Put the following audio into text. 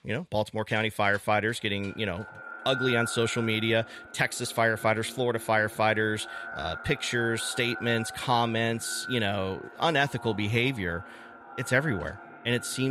you know, Baltimore County firefighters getting, you know, ugly on social media, Texas firefighters, Florida firefighters, uh, pictures, statements, comments, you know, unethical behavior, it's everywhere. And it